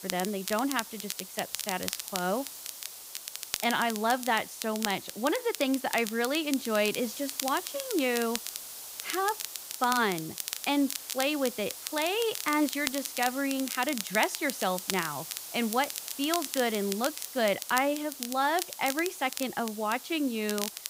them. They don't have to just accept status quo. And I love that so much. One of the things that I've really enjoyed is just watching you have fun and play with it. Play as you're discovering how to dress yourself now and what feels good and looks good. I have loved every second of watching you